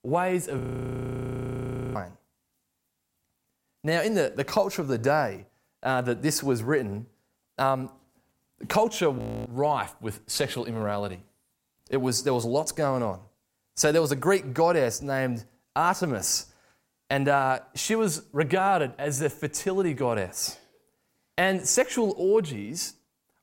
ways of shine. Now, in the, the culture of the day uh, that this was written, um, culture was rife with sexual immorality. It was there was lots going on. So there was a Greek goddess named Artemis, and uh, she was regarded as the fertility goddess, and sexual orgies